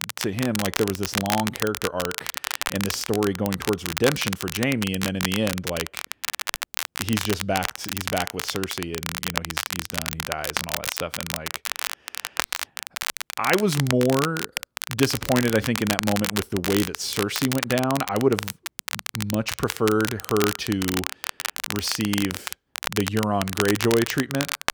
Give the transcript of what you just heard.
to him like there was this long character arc and this story going towards redemption for jamie and then in the end like he's just back to, he's back with cersei and you know he's he's done he dies and all that stuff and like i was more disappointed i think in that moment with the way that cersei went down i would have much preferred her to receive the Euron Greyjoy treatment